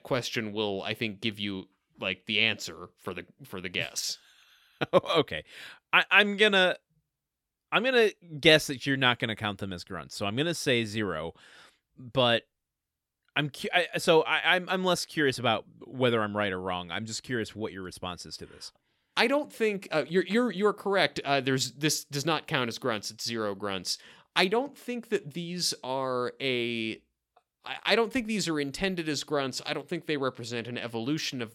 question will, I think, give you like the answer for the for the guess. okay. I, I'm gonna, I'm gonna guess that you're not gonna count them as grunts, so I'm gonna say zero. But I'm cu- I, so I, I'm I'm less curious about whether I'm right or wrong. I'm just curious what your response is to this. I don't think uh, you're you're you're correct. Uh, there's this does not count as grunts. It's zero grunts. I don't think that these are a. I, I don't think these are intended as grunts. I don't think they represent an evolution of